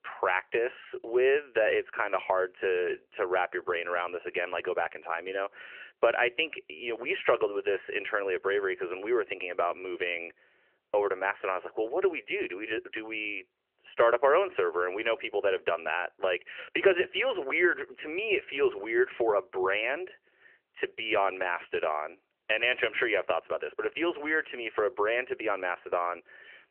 practice with that it's kind of hard to to wrap your brain around this again. Like go back in time, you know. But I think you know we struggled with this internally at Bravery because when we were thinking about moving over to Mastodon, I was like, well, what do we do? Do we just, do we start up our own server? And we know people that have done that, like because it feels weird to me. It feels weird for a brand to be on Mastodon and Andrew, i'm sure you have thoughts about this but it feels weird to me for a brand to be on mastodon